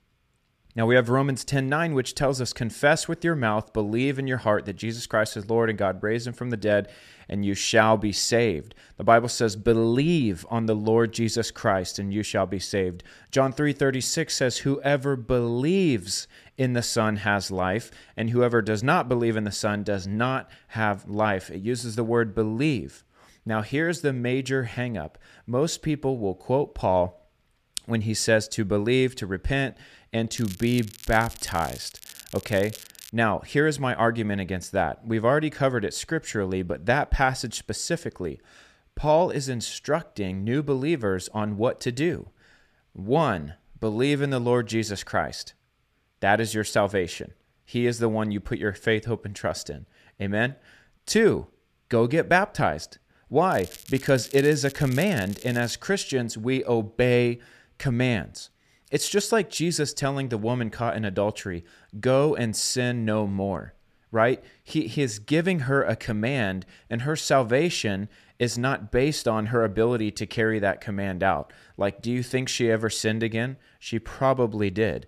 Now we have Romans 10 9, which tells us, Confess with your mouth, believe in your heart that Jesus Christ is Lord and God raised him from the dead, and you shall be saved. The Bible says, Believe on the Lord Jesus Christ, and you shall be saved. John 3 36 says, Whoever believes in the Son has life, and whoever does not believe in the Son does not have life. It uses the word believe. Now here's the major hang up. Most people will quote Paul when he says, To believe, to repent, And to be baptized. Okay? Now, here is my argument against that. We've already covered it scripturally, but that passage specifically, Paul is instructing new believers on what to do. One, believe in the Lord Jesus Christ. That is your salvation. He is the one you put your faith, hope, and trust in. Amen? Two, go get baptized. Why? Because it is a command, and as Christians, we obey commands. It's just like Jesus telling the woman caught in adultery, go and sin no more, right? He, he is giving her a command, and her salvation is not based on her ability to carry that command out. Like, do you think she ever sinned again? She probably did.